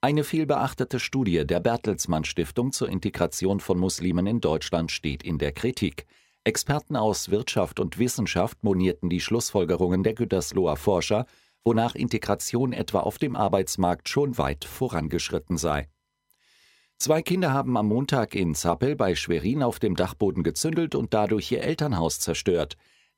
Eine vielbeachtete Studie der Bertelsmann Stiftung zur Integration von Muslimen in Deutschland steht in der Kritik. Experten aus Wirtschaft und Wissenschaft monierten die Schlussfolgerungen der Gütersloher Forscher, wonach Integration etwa auf dem Arbeitsmarkt schon weit vorangeschritten sei. Zwei Kinder haben am Montag in Zappel bei Schwerin auf dem Dachboden gezündelt und dadurch ihr Elternhaus zerstört.